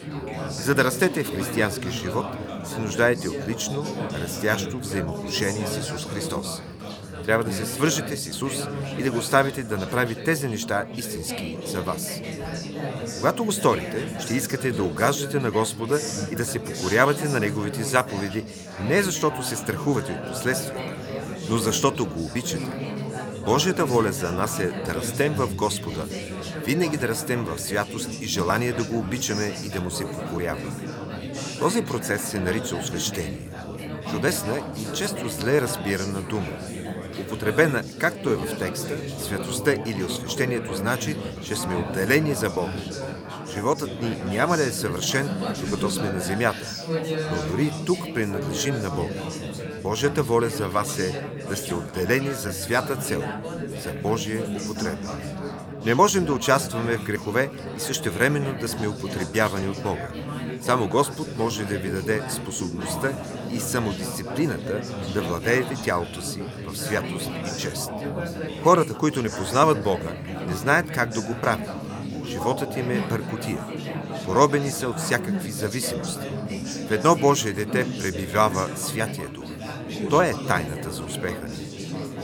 За да растете в християнския живот, се нуждаете от лично, растящо взаимоотношение с Исус Христос. Трябва да се свържете с Исус и да го оставите да направи тези неща истински за вас. Когато го сторите, ще искате да угаждате на Господа и да се покорявате на Неговите заповеди, не защото се страхувате от последствията, но защото го обичате. Божията воля за нас е да растем в Господа, винаги да растем в святост и желание да го обичаме и да му се покоряваме. Този процес се нарича освещение. Чудесна и често зле разбирана дума. Употребена както е в текста, святостта или освещението значи, че сме отделени за Бога. Животът ни няма да е съвършен, докато сме на земята, но дори тук принадлежим на Бога. Божията воля за вас е да сте отделени за свята цел, за Божия употреба. Не можем да участваме в грехове и също времено да сме употребявани от Бога. Само Господ може да ви даде способността и самодисциплината да владеете тялото си в святост и чест. Хората, които не познават Бога, не знаят как да го правят. Животът им е бъркотия. Поробени са от всякакви зависимости. В едно Божие дете пребивава Святия Дух. Той е тайната за успеха ни.